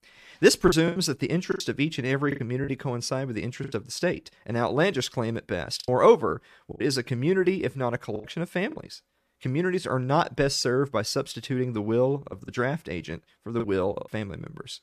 This presumes that the interest of each and every community coincide with the interest of the state, an outlandish claim at best. Moreover, what is a community if not a collection of families? Communities are not best served by substituting the will of the draft agent for the will of family members.